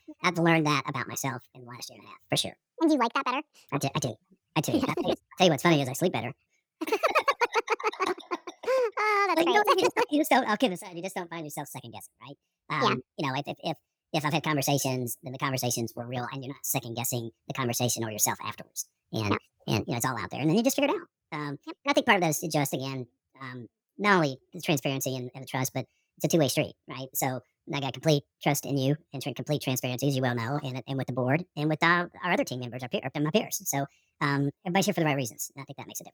yeah. I've learned that about myself in the last year and a half for sure. And you like that better? I do. I do. I do. Yeah. I do. I'll tell you what's funny is I sleep better. oh, that's like great. Don't, you, just don't, you just don't. I'll give aside. You just don't find yourself second guessing, right? Um, yeah. You know, if if if if I've had conversations, then the conversations were real, and you're not second guessing the conversation or yourself afterwards. And yeah. and you know, it's all out there, and then you just figure it out. Um, yep. i think part of that is just again um, not only the transparency and, and the trust but it's a two-way street right so i got complete trust in you and tra- complete transparency as you well know and, and with the board and with uh, our other team members our pe- my peers so um, everybody's here for the right reasons and i think that makes a